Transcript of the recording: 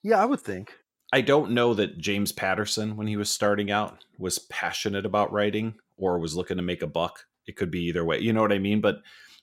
Yeah, I would think. I don't know that James Patterson, when he was starting out, was passionate about writing or was looking to make a buck. It could be either way. You know what I mean? But